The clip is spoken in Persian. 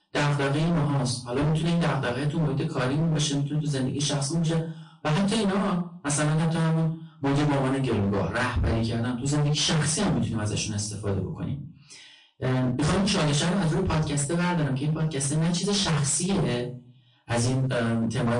دغدغه ما هاست حالا میتونه این دغدغه تو محیط کاریمون باشه میتونه تو زندگی شخصی باشه و حتی اینا مثلا حتی همون مدیر به عنوان گلوگاه رهبری کردن تو زندگی شخصی هم میتونیم ازشون استفاده بکنیم میخوام این چالشه رو از روی پادکسته بردارم که این پادکسته نه چیز شخصیه از این تمای